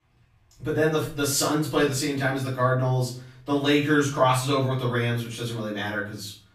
But then the, the Suns play at the same time as the Cardinals. The Lakers crosses over with the Rams, which doesn't really matter because